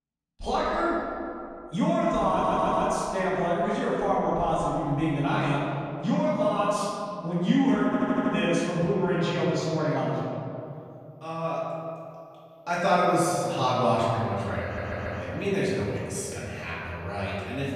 Plucker, your thoughts, Dan Plucker, because you're a far more positive human being than I am. Your thoughts when you heard this from Boomer and Geo this morning on the fan. Uh, I thought it was hogwash pretty much right away. I mean, there's no way this is going to happen, right? And if